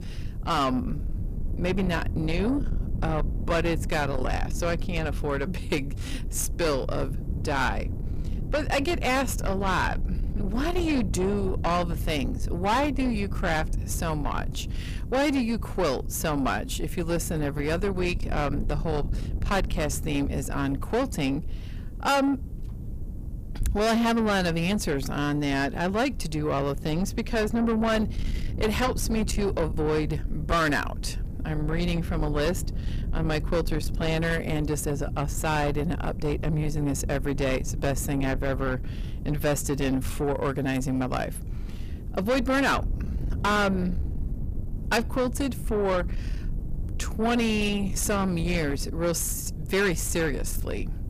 um, maybe not new uh, but it's got to last so i can't afford a big spill of dye but I get asked a lot, why do you do all the things? Why do you craft so much? Why do you quilt so much? If you listen every other week, um, the whole podcast theme is on quilting. Um, well, I have a lot of answers on that. I like to do all the things because number one, it helps me to avoid burnout. I'm reading from a list on my quilter's planner and just as a, a side and an update, I'm using this every day. It's the best thing I've ever invested in for organizing my life. Avoid burnout. Um, I've quilted for 20 some years, real s- very seriously.